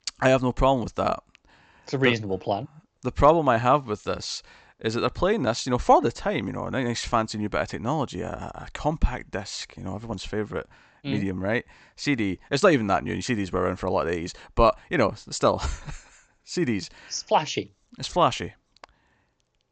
I have no problem with that. It's a reasonable but, plan. The problem I have with this is that they're playing this, you know, for the time, you know, a nice, fancy, new, better technology. A, a compact disc, you know, everyone's favorite mm. medium, right? CD. It's not even that new. You see, these were around for a lot of days, but you know, still CDs. It's flashy. It's flashy.